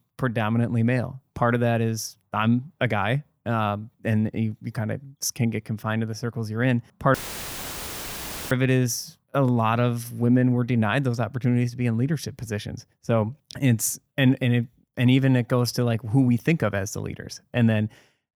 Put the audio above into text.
predominantly male. Part of that is I'm a guy, uh, and you, you kind of can get confined to the circles you're in. Part of it is a lot of women were denied those opportunities to be in leadership positions. So, it's and and it, and even it goes to like who we think of as the leaders. And then